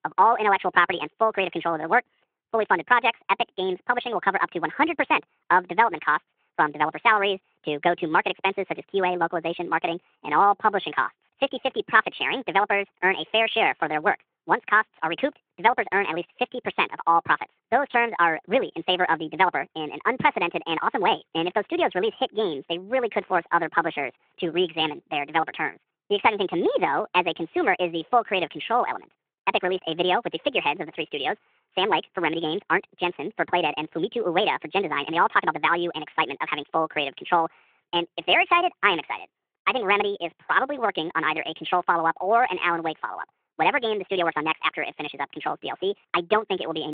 of all intellectual property and full creative control of their work. Fully funded projects, Epic Games Publishing will cover up to 100% of development costs from developer salaries to go to market expenses such as QA, localization, marketing, and all publishing costs. 50 50 profit sharing, developers earn a fair share for their work. Once costs are recouped, Developers earn at least 50% of all profits. Those terms are really in favor of the developer in an unprecedented and awesome way. And if those studios release hit games, they really could force other publishers to re examine their developer terms. The exciting thing to me, though, as a consumer, is the full creative control element. Epic released a video with the figureheads of the three studios. Sam Lake for Remedy Games, Arnt Jensen for Playdead and Fumitu Ueda for Gen Design and they all talked about the value and excitement of having full creative control and if they're excited, I am excited. I think Remedy is probably working on either a Control follow-up or an Alan Wake follow-up. Whatever game the studio works on next after it finishes up Control's DLC, I don't think it will be a